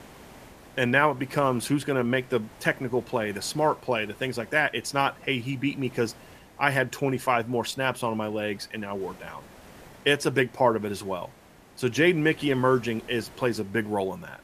And now it becomes who's going to make the technical play, the smart play, the things like that. It's not, "Hey, he beat me because I had twenty five more snaps on my legs and now wore down." It's a big part of it as well so jaden mickey emerging is plays a big role in that